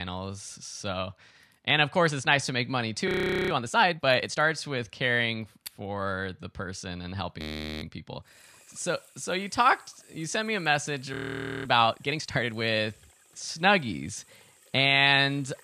so and of course it's nice to make money too on the side but it starts with caring for the person and helping people so so you talked you sent me a message about getting started with Snuggies, and